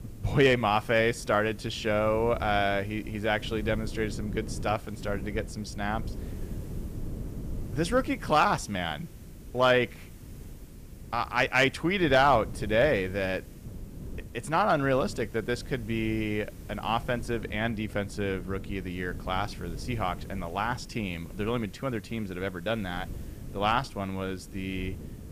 boye mafe started to show, uh, he, he's actually demonstrated some good stuff and started to get some snaps. This rookie class, man, like I, I tweeted out today that it's not unrealistic that this could be an offensive and defensive rookie of the year class for the Seahawks and the last team. There's only been two other teams that have ever done that. The last one was the